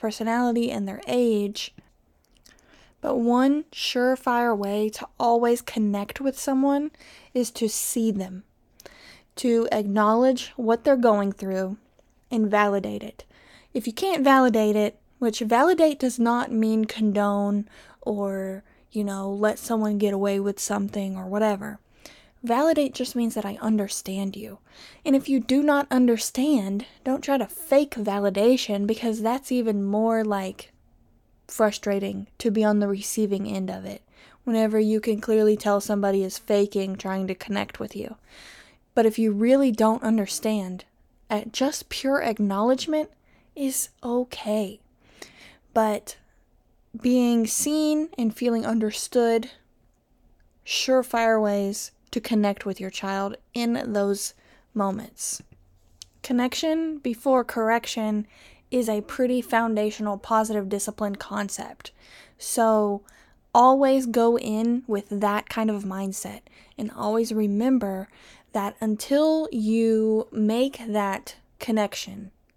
personality, and their age. But one surefire way to always connect with someone is to see them, to acknowledge what they're going through and validate it. If you can't validate it, which validate does not mean condone or you know let someone get away with something or whatever validate just means that i understand you and if you do not understand don't try to fake validation because that's even more like frustrating to be on the receiving end of it whenever you can clearly tell somebody is faking trying to connect with you but if you really don't understand at just pure acknowledgement is okay but being seen and feeling understood surefire ways to connect with your child in those moments. Connection before correction is a pretty foundational positive discipline concept. So always go in with that kind of mindset and always remember that until you make that connection